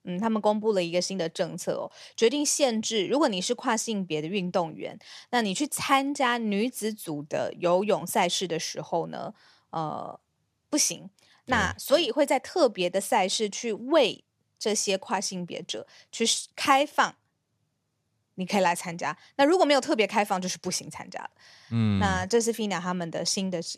嗯，他们公布了一个新的政策哦，决定限制：如果你是跨性别的运动员，那你去参加女子组的游泳赛事的时候呢，呃，不行。那所以会在特别的赛事去为这些跨性别者去开放。你可以来参加，那如果没有特别开放，就是不行参加嗯，那这是菲 i n 他们的新的